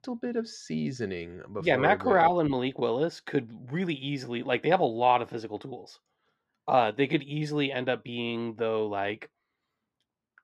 bit of seasoning, before yeah. Matt Corral and Malik Willis could really easily like. They have a lot of physical tools. uh They could easily end up being though like